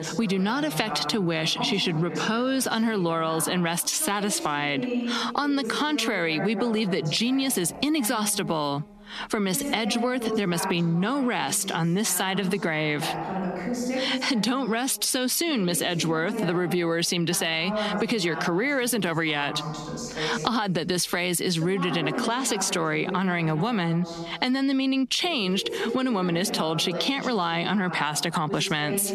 We do not affect to wish she should repose on her laurels and rest satisfied. On the contrary, we believe that genius is inexhaustible. For Miss Edgeworth, there must be no rest on this side of the grave. Don't rest so soon, Miss Edgeworth, the reviewers seem to say, because your career isn't over yet. Odd that this phrase is rooted in a classic story honoring a woman, and then the meaning changed when a woman is told she can't rely on her past accomplishments.